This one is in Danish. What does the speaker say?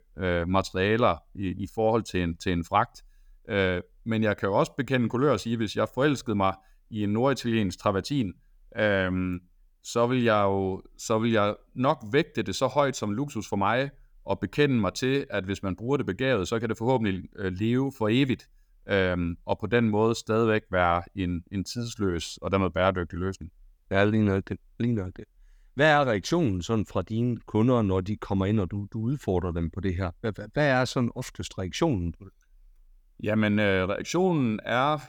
øh, materialer i, i forhold til en, til en fragt. Øh, men jeg kan jo også bekende kolleger og sige, hvis jeg forelskede mig i en norditaliensk travertin, Øhm, så, vil jeg jo, så vil jeg nok vægte det så højt som luksus for mig og bekende mig til, at hvis man bruger det begavet, så kan det forhåbentlig øh, leve for evigt øhm, og på den måde stadigvæk være en, en tidsløs og dermed bæredygtig løsning. Det er lige noget Hvad er reaktionen sådan, fra dine kunder, når de kommer ind og du, du udfordrer dem på det her? Hvad er sådan oftest reaktionen? Jamen reaktionen er...